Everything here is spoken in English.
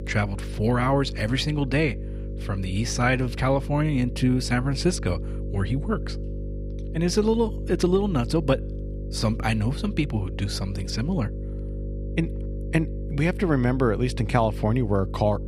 traveled four hours every single day from the east side of California into San Francisco where he works. And it's a little it's a little nutso, but some I know some people who do something similar. And and we have to remember, at least in California we're a car